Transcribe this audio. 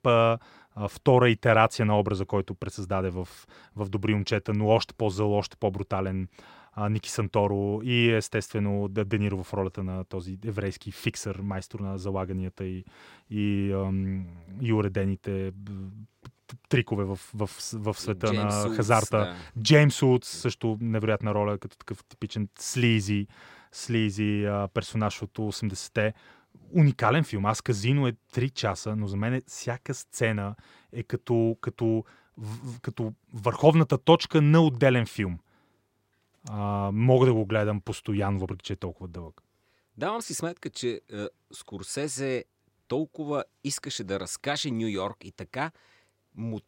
втора итерация на образа, който пресъздаде в, в Добри момчета, но още по-зъл, още по-брутален. Ники Санторо и естествено Дениров в ролята на този еврейски фиксър, майстор на залаганията и, и, и, и уредените. Трикове в, в, в света Джеймс на Утс, хазарта. Да. Джеймс Уотс също невероятна роля, като такъв типичен. Слизи, слизи а, персонаж от 80-те. Уникален филм. Аз казино е 3 часа, но за мен всяка сцена е като, като, в, като върховната точка на отделен филм. А, мога да го гледам постоянно, въпреки че е толкова дълъг. Давам си сметка, че а, Скорсезе толкова искаше да разкаже Нью Йорк и така. Му